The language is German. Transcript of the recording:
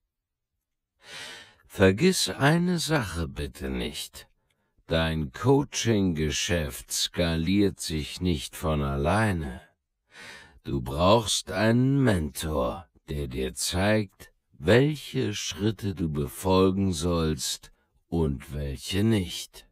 Vergiss eine Sache bitte nicht: Dein Coaching-Geschäft skaliert sich nicht von alleine. Du brauchst einen Mentor, der dir zeigt, welche Schritte du befolgen sollst und welche nicht.